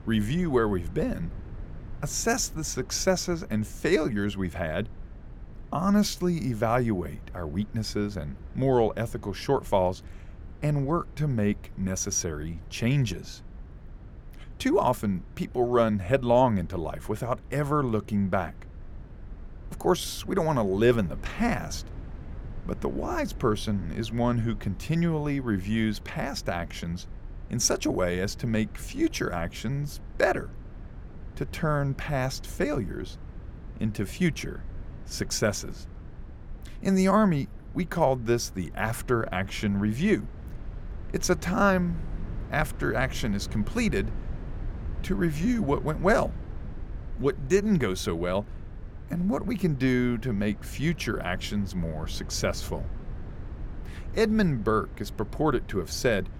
review where we've been, assess the successes and failures we've had, honestly evaluate our weaknesses and moral, ethical shortfalls, and work to make necessary changes. Too often, people run headlong into life without ever looking back. Of course, we don't want to live in the past. But the wise person is one who continually reviews past actions in such a way as to make future actions better, to turn past failures into future successes. In the Army, we called this the after-action review. It's a time, after action is completed, to review what went well, what didn't go so well, and what we can do to make future actions more successful. Edmund Burke is purported to have said